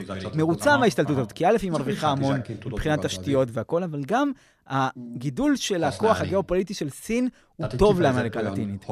מרוצה מההשתלטות הזאת, כי א', היא מרוויחה המון מבחינת תשתיות והכול, אבל גם הגידול של הכוח הגיאופוליטי של סין הוא טוב לאמריקה הלטינית.